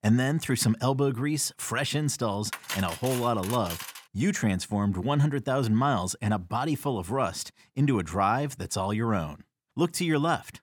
And then, through some elbow grease, fresh installs, and a whole lot of love, you transformed 100,000 miles and a body full of rust into a drive that's all your own. Look to your left,